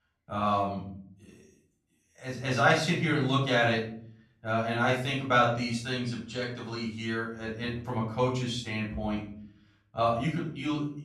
as as I sit here and look at it, uh, and I think about these things objectively here at, at, from a coach's standpoint, uh, you could you,